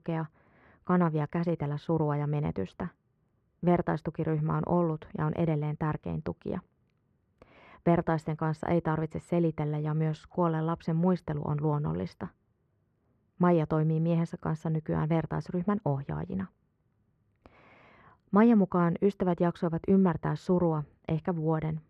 kanavia käsitellä surua ja menetystä. Vertaistukiryhmä on ollut ja on edelleen tärkein tukia. Vertaisten kanssa ei tarvitse selitellä ja myös kuolleen lapsen muistelu on luonnollista, Maija toimii miehensä kanssa nykyään vertaisryhmän ohjaajina. Maija mukaan ystävät jaksoivat ymmärtää surua ehkä vuoden,